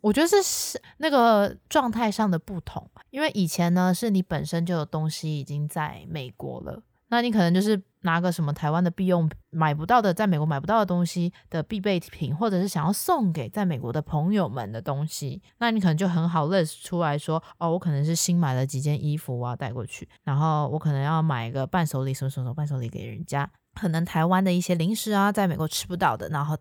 我觉得是是那个状态上的不同，因为以前呢是你本身就有东西已经在美国了。那你可能就是拿个什么台湾的必用品买不到的，在美国买不到的东西的必备品，或者是想要送给在美国的朋友们的东西，那你可能就很好认识，出来说，哦，我可能是新买了几件衣服啊，带过去，然后我可能要买一个伴手礼什么什么,什么，伴手礼给人家，可能台湾的一些零食啊，在美国吃不到的，然后